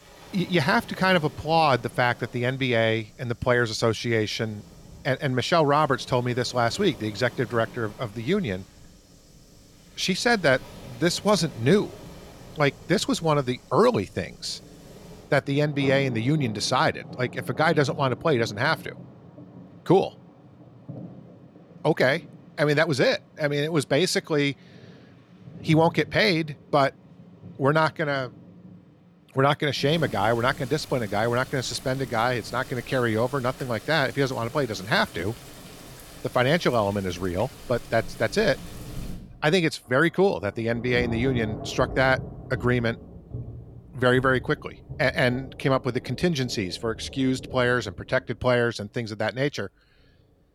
you have to kind of applaud the fact that the NBA and the Players Association, and, and Michelle Roberts told me this last week, the executive director of, of the union. She said that this wasn't new. Like, this was one of the early things that the NBA and the union decided. Like, if a guy doesn't want to play, he doesn't have to. Cool. Okay. I mean, that was it. I mean, it was basically he won't get paid, but. We're not gonna, we're not going shame a guy. We're not gonna discipline a guy. We're not gonna suspend a guy. It's not gonna carry over nothing like that. If he doesn't want to play, he doesn't have to. The financial element is real, but that's that's it. I think it's very cool that the NBA and the union struck that agreement very very quickly and, and came up with the contingencies for excused players and protected players and things of that nature.